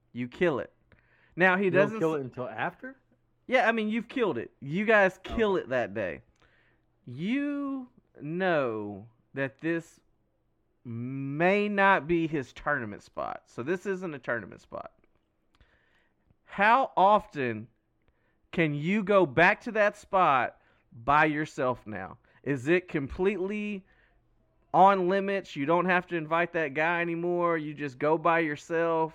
You kill it. Now he you doesn't kill s- it until after? Yeah, I mean you've killed it. You guys kill okay. it that day. You know that this may not be his tournament spot. So this isn't a tournament spot. How often Can you go back to that spot by yourself now? Is it completely on limits? You don't have to invite that guy anymore. You just go by yourself.